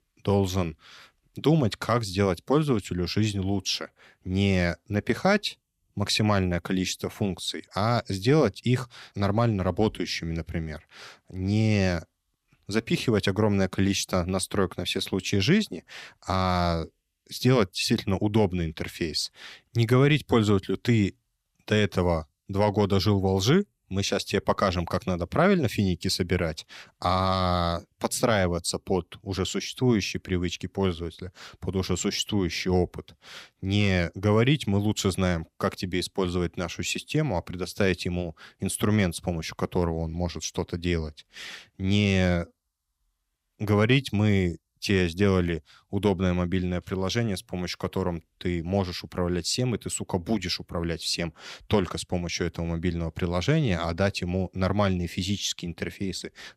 должен думать, как сделать пользователю жизнь лучше. Не напихать максимальное количество функций, а сделать их нормально работающими, например. Не запихивать огромное количество настроек на все случаи жизни, а сделать действительно удобный интерфейс. Не говорить пользователю, ты до этого два года жил во лжи, мы сейчас тебе покажем, как надо правильно финики собирать, а подстраиваться под уже существующие привычки пользователя, под уже существующий опыт. Не говорить, мы лучше знаем, как тебе использовать нашу систему, а предоставить ему инструмент, с помощью которого он может что-то делать. Не Говорить, мы тебе сделали удобное мобильное приложение, с помощью которого ты можешь управлять всем, и ты, сука, будешь управлять всем только с помощью этого мобильного приложения, а дать ему нормальные физические интерфейсы